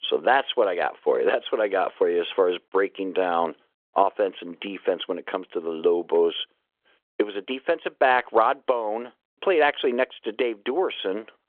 So that's what I got for you. That's what I got for you as far as breaking down offense and defense when it comes to the Lobos. It was a defensive back, Rod Bone, played actually next to Dave Duerson